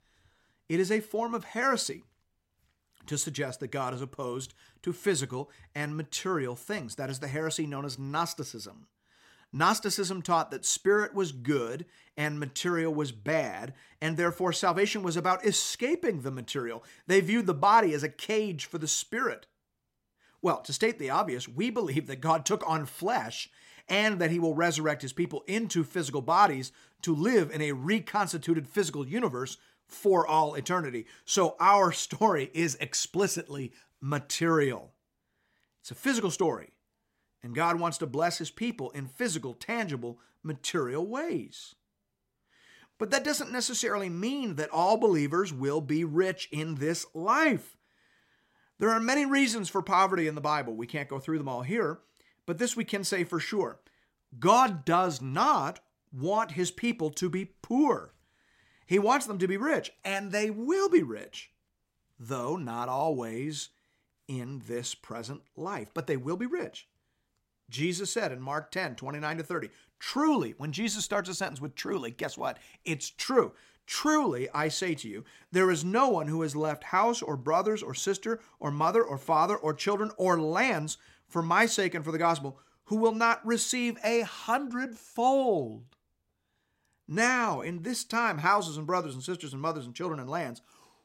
it is a form of heresy. To suggest that God is opposed to physical and material things. That is the heresy known as Gnosticism. Gnosticism taught that spirit was good and material was bad, and therefore salvation was about escaping the material. They viewed the body as a cage for the spirit. Well, to state the obvious, we believe that God took on flesh and that he will resurrect his people into physical bodies to live in a reconstituted physical universe. For all eternity. So, our story is explicitly material. It's a physical story, and God wants to bless His people in physical, tangible, material ways. But that doesn't necessarily mean that all believers will be rich in this life. There are many reasons for poverty in the Bible. We can't go through them all here, but this we can say for sure God does not want His people to be poor. He wants them to be rich, and they will be rich, though not always in this present life. But they will be rich. Jesus said in Mark 10 29 to 30, truly, when Jesus starts a sentence with truly, guess what? It's true. Truly, I say to you, there is no one who has left house or brothers or sister or mother or father or children or lands for my sake and for the gospel who will not receive a hundredfold now in this time houses and brothers and sisters and mothers and children and lands